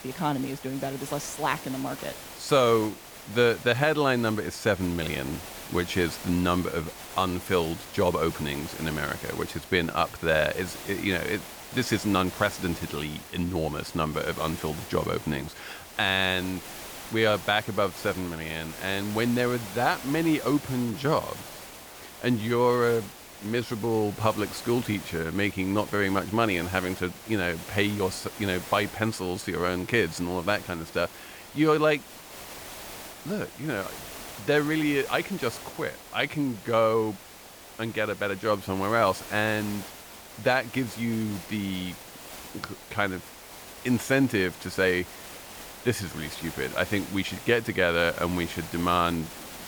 the economy is doing better there's less slack in the market so the The headline number is seven million, which is the number of unfilled job openings in America, which has been up there. Is it, you know, it, this is an unprecedentedly enormous number of unfilled job openings, and we are back above seven million. And when there are that many open jobs, and you're a miserable public school teacher making not very much money and having to you know pay your you know buy pencils for your own kids and all of that kind of stuff, you're like. Look, you know, there really I can just quit. I can go and get a better job somewhere else. And that gives you the kind of incentive to say, this is really stupid. I think we should get together and we should demand